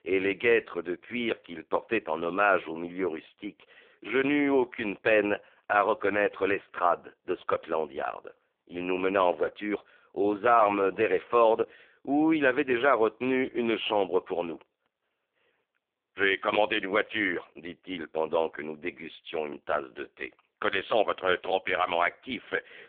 et les guêtres de cuir qu'il portait en hommage au milieu rustique, je n'eus aucune peine à reconnaître l'estrade de Scotland Yard. » Il nous mena en voiture aux armes d'Ereford où il avait déjà retenu une chambre pour nous. J'ai commandé une voiture, dit-il pendant que nous dégustions une tasse de thé. Connaissant votre tempérament actif,